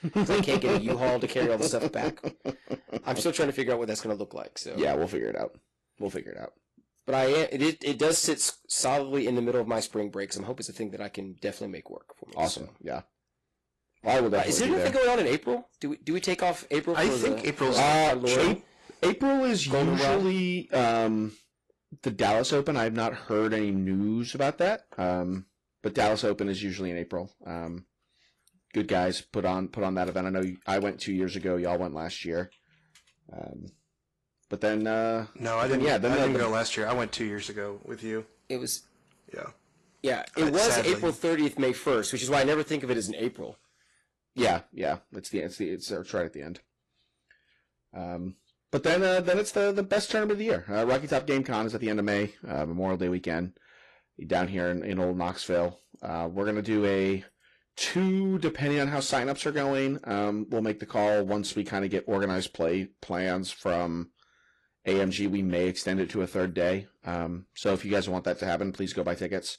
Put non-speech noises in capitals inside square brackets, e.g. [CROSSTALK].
because I can't [LAUGHS] get a U haul to carry all the stuff back. I'm still trying to figure out what that's going to look like. So yeah, we'll figure it out. We'll figure it out but i am, it it does sit solidly in the middle of my spring break, so I'm hoping it's a thing that I can definitely make work for me awesome so. yeah why well, will definitely uh, is there be anything there. going on in april do we do we take off april for i the, think April's for uh, like cha- April is usually, um the Dallas open I've not heard any news about that um but Dallas open is usually in April um good guys put on put on that event I know I went two years ago y'all went last year um but then uh, no but i then, didn't yeah then i the, the, didn't go last year i went two years ago with you it was yeah yeah it but was sadly. april 30th may 1st which is why i never think of it as an april yeah yeah it's the it's the, it's, it's right at the end um but then uh then it's the the best tournament of the year uh, rocky top game con is at the end of may uh, memorial day weekend down here in, in old knoxville uh, we're going to do a two depending on how sign-ups are going um we'll make the call once we kind of get organized play plans from AMG. We may extend it to a third day. Um, so if you guys want that to happen, please go buy tickets.